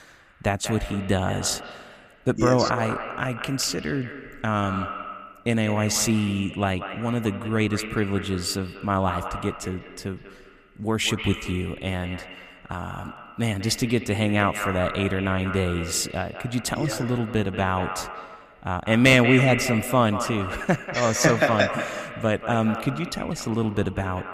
that's what he does but bro yes. i i considered um NAYC, like one of the greatest privileges of my life to get to, to worship with you. And uh, man, just to get to hang out for that eight or nine days. Could you tell us a little bit about, and man, we had some fun too. Oh, so fun. But could you tell us a little bit about